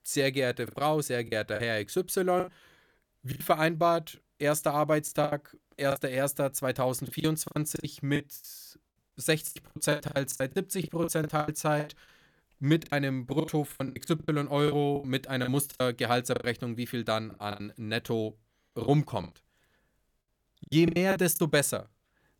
Sehr geehrte Frau, sehr geehrter Herr XY, wie vereinbart, erster Arbeitstag, 1.1.2024 mit. 60% Teilzeit, 70% Teilzeit mit einem Brutto von XY Euro, mit einer Mustergehaltsabrechnung, wie viel dann an Netto rumkommt. Je mehr, desto besser.